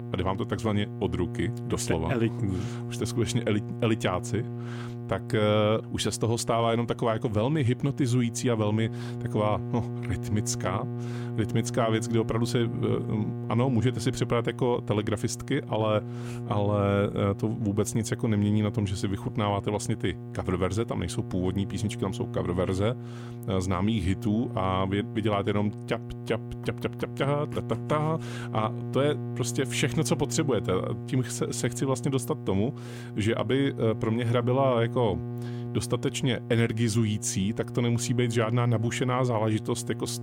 kdy vám to takzvaně od ruky, jste doslova, elitní. už jste skutečně elit, elitáci, tak uh, už se z toho stává jenom taková jako velmi hypnotizující a velmi taková no, rytmická, rytmická věc, kde opravdu se uh, ano, můžete si připravit jako telegrafistky, ale, ale to vůbec nic jako nemění na tom, že si vychutnáváte vlastně ty cover verze, tam nejsou původní písničky, tam jsou cover verze, známých hitů a vyděláte jenom ťap ťap ťap ťap ťap, ta a to je prostě všechno co potřebujete tím se se chci vlastně dostat tomu že aby pro mě hra byla jako dostatečně energizující tak to nemusí být žádná nabušená záležitost jako